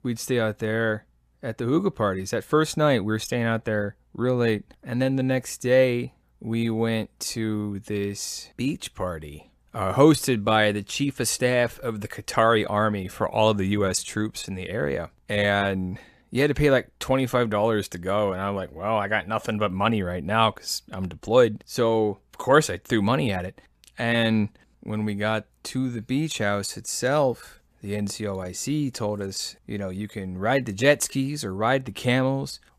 we'd stay out there at the hookah parties. That first night, we were staying out there real late, and then the next day, we went to this beach party uh, hosted by the chief of staff of the Qatari army for all of the U.S. troops in the area, and. You had to pay like $25 to go. And I'm like, well, I got nothing but money right now because I'm deployed. So, of course, I threw money at it. And when we got to the beach house itself, the NCOIC told us, you know, you can ride the jet skis or ride the camels